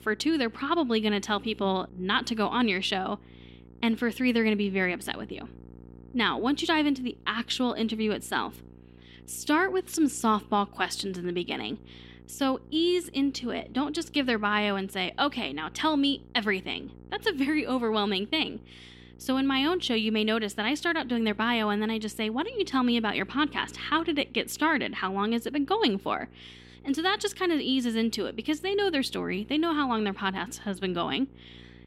For two, they're probably gonna tell people not to go on your show. And for three, they're gonna be very upset with you. Now, once you dive into the actual interview itself, start with some softball questions in the beginning. So, ease into it. Don't just give their bio and say, okay, now tell me everything. That's a very overwhelming thing. So, in my own show, you may notice that I start out doing their bio and then I just say, why don't you tell me about your podcast? How did it get started? How long has it been going for? And so that just kind of eases into it because they know their story. They know how long their podcast has been going.